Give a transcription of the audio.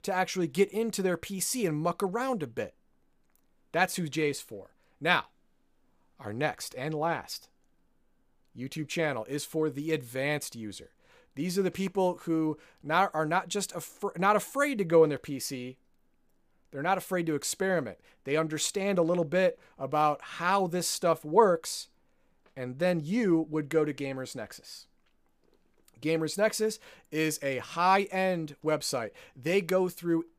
to actually get into their PC and muck around a bit. That's who Jay's for. Now, our next and last. YouTube channel is for the advanced user. These are the people who not, are not just afr, not afraid to go in their PC, they're not afraid to experiment. They understand a little bit about how this stuff works, and then you would go to Gamers Nexus. Gamers Nexus is a high end website, they go through